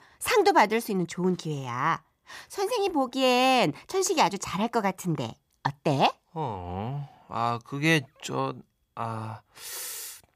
상도 받을 수 있는 좋은 기회야 선생님 보기엔 천식이 아주 잘할 것 같은데 어때? 어. 아, 그게 저 아.